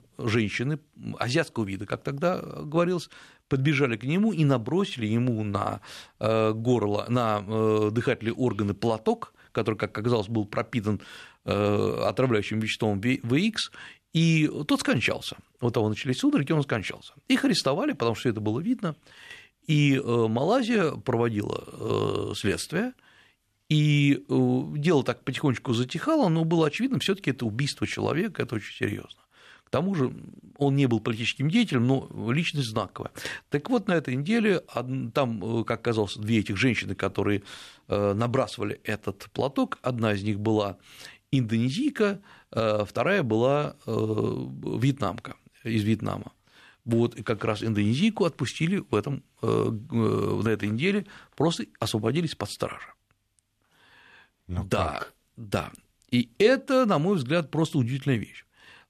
женщины азиатского вида, как тогда говорилось, подбежали к нему и набросили ему на горло, на дыхательные органы платок, который, как оказалось, был пропитан отравляющим веществом ВХ, и тот скончался. Вот того начались судороги, он скончался. Их арестовали, потому что это было видно, и Малайзия проводила следствие, и дело так потихонечку затихало, но было очевидно, все таки это убийство человека, это очень серьезно. К тому же... Он не был политическим деятелем, но личность знаковая. Так вот на этой неделе там, как казалось, две этих женщины, которые набрасывали этот платок, одна из них была индонезийка, вторая была вьетнамка из Вьетнама. Вот и как раз индонезийку отпустили в этом на этой неделе просто освободились под стражу. Но да, как? да. И это, на мой взгляд, просто удивительная вещь.